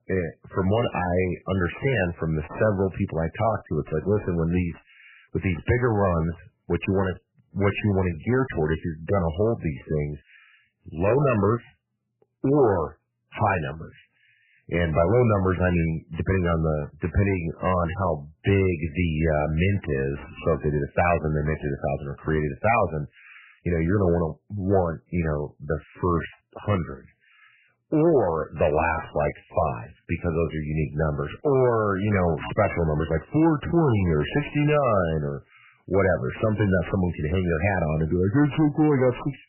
it, from what I understand from the several people I talked to, it's like listen, when these with these bigger runs, what you want to what you want to gear toward if you're gonna hold these things. Low numbers, or high numbers, and by low numbers I mean depending on the depending on how big the uh, mint is. So if they did a thousand, they minted a thousand or created a thousand. You know you're gonna want to want you know the first hundred, or the last like five because those are unique numbers, or you know special numbers like four twenty or sixty nine or whatever something that someone can hang their hat on and be like oh, it's so cool I got sixty.